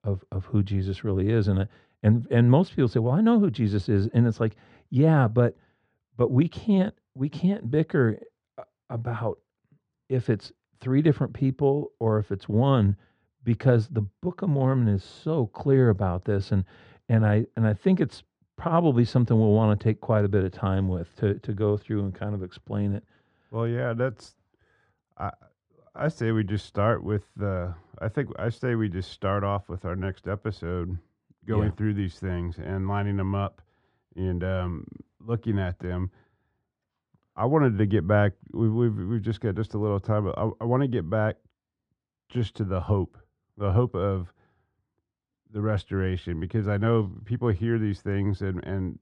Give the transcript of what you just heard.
of, of who Jesus really is and and and most people say well I know who Jesus is and it's like yeah but but we can't we can't bicker about if it's three different people or if it's one because the book of mormon is so clear about this and and I and I think it's probably something we'll want to take quite a bit of time with to to go through and kind of explain it. Well yeah, that's I- I say we just start with, uh, I think I say we just start off with our next episode, going yeah. through these things and lining them up and um, looking at them. I wanted to get back, we've, we've, we've just got just a little time, but I, I want to get back just to the hope, the hope of the restoration, because I know people hear these things and, and